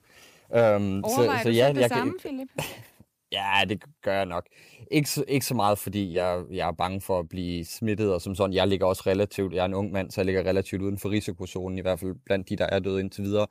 Overvej, så så ja, så det jeg, samme, g- Philip? Ja, det gør jeg nok. Ikke så, ikke så meget, fordi jeg, jeg er bange for at blive smittet, og som sådan, jeg ligger også relativt, jeg er en ung mand, så jeg ligger relativt uden for risikozonen, i hvert fald blandt de, der er døde indtil videre.